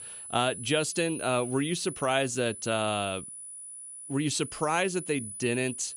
uh, justin uh, were you surprised that uh, were you surprised that they didn't